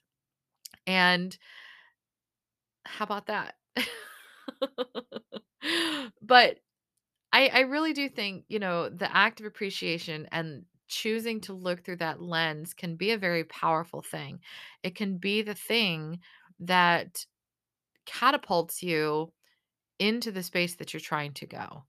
And how about that? but I I really do think, you know, the act of appreciation and Choosing to look through that lens can be a very powerful thing. It can be the thing that catapults you into the space that you're trying to go.